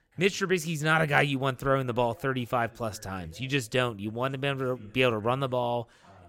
Mitch Trubisky's not a guy you want throwing the ball 35 plus times. You just don't. You want to be able to run the ball,